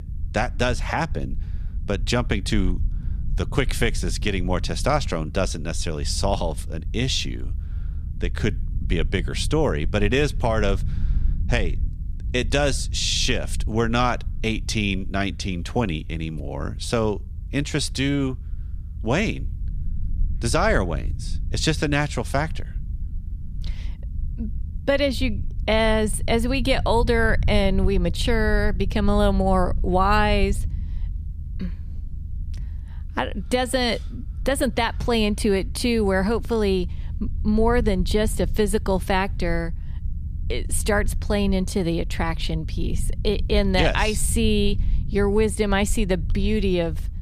that does happen but jumping to the quick fix is getting more testosterone doesn't necessarily solve an issue that could be a bigger story but it is part of hey it does shift we're not 18 19 20 anymore so interests do wane desire wanes it's just a natural factor but as you as as we get older and we mature become a little more wise doesn't doesn't that play into it too where hopefully more than just a physical factor, it starts playing into the attraction piece. In that, yes. I see your wisdom. I see the beauty of,